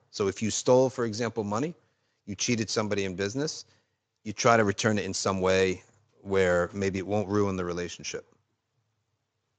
So if you stole, for example, money, you cheated somebody in business, you try to return it in some way where maybe it won't ruin the relationship.